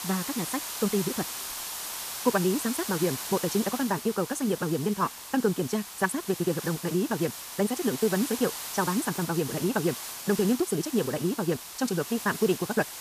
và các nhà sách, công ty mỹ thuật. Cục quản lý giám sát bảo hiểm, Bộ Tài chính đã có văn bản yêu cầu các doanh nghiệp bảo hiểm nhân thọ tăng cường kiểm tra, giám sát việc thực hiện hợp đồng đại lý bảo hiểm, đánh giá chất lượng tư vấn giới thiệu, chào bán sản phẩm bảo hiểm của đại lý bảo hiểm, đồng thời nghiêm túc xử lý trách nhiệm của đại lý bảo hiểm trong trường hợp vi phạm quy định của pháp luật.